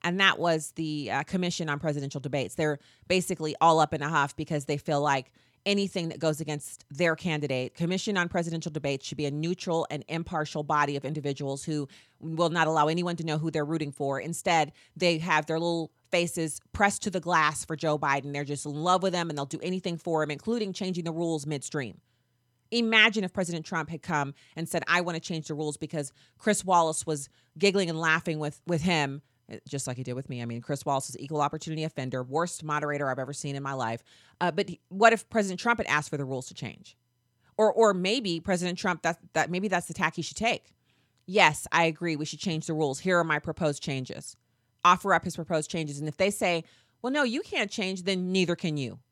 and that was the uh, commission on presidential debates. They're basically all up in a huff because they feel like. Anything that goes against their candidate. Commission on Presidential Debates should be a neutral and impartial body of individuals who will not allow anyone to know who they're rooting for. Instead, they have their little faces pressed to the glass for Joe Biden. They're just in love with him and they'll do anything for him, including changing the rules midstream. Imagine if President Trump had come and said, I want to change the rules because Chris Wallace was giggling and laughing with with him. Just like he did with me, I mean, Chris Wallace is equal opportunity offender, worst moderator I've ever seen in my life. Uh, but he, what if President Trump had asked for the rules to change, or or maybe President Trump that that maybe that's the tack he should take. Yes, I agree. We should change the rules. Here are my proposed changes. Offer up his proposed changes, and if they say, "Well, no, you can't change," then neither can you.